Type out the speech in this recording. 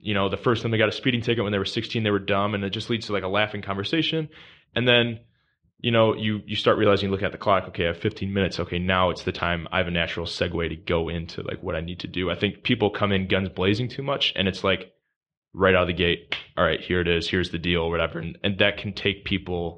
you know, the first time they got a speeding ticket when they were 16, they were dumb. And it just leads to like a laughing conversation. And then, you know, you, you start realizing, look at the clock. Okay. I have 15 minutes. Okay. Now it's the time I have a natural segue to go into like what I need to do. I think people come in guns blazing too much and it's like, Right out of the gate. All right. Here it is. Here's the deal or whatever. And, and that can take people,